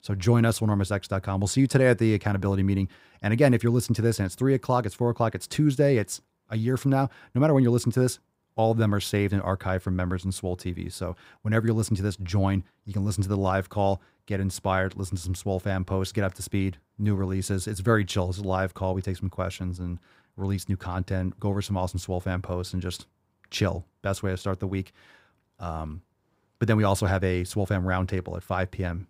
So join us on We'll see you today at the accountability meeting. And again, if you're listening to this and it's three o'clock, it's four o'clock, it's Tuesday, it's a year from now, no matter when you're listening to this, all of them are saved and archived from members in Swole TV. So whenever you're listening to this, join. You can listen to the live call, get inspired, listen to some swole fam posts, get up to speed, new releases. It's very chill. It's a live call. We take some questions and release new content, go over some awesome swole fan posts and just chill. Best way to start the week. Um, but then we also have a swole fan roundtable at 5 p.m.